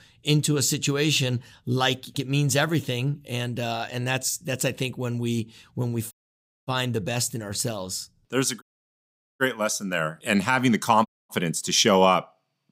into a situation like it means everything and uh, and that's that's i think when we when we find the best in ourselves there's a great lesson there and having the confidence to show up